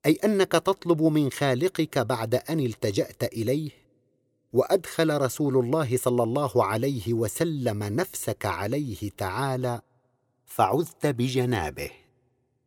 أنك تطلب من خالقك بعد أن التجأت إليه، وأدخل رسول الله صلى الله عليه وسلم نفسك عليه تعالى، فعذت بجنابه،